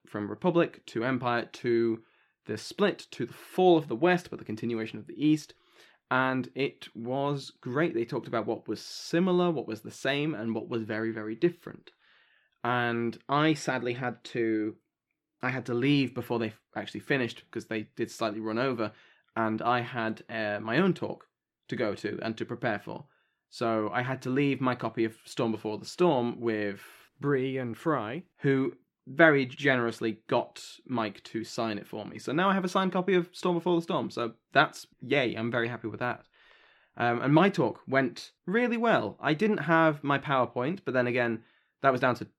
from republic to empire to the split to the fall of the west but the continuation of the east and it was great. They talked about what was similar, what was the same, and what was very, very different. And I sadly had to, I had to leave before they f- actually finished because they did slightly run over, and I had uh, my own talk to go to and to prepare for. So I had to leave my copy of Storm Before the Storm with Bree and Fry, who very generously got mike to sign it for me so now i have a signed copy of storm before the storm so that's yay i'm very happy with that um, and my talk went really well i didn't have my powerpoint but then again that was down to